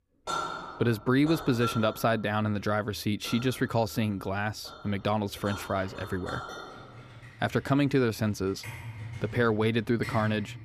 but as brie was positioned upside down in the driver's seat she just recalls seeing glass and mcdonald's french fries everywhere after coming to their senses the pair waded through the carnage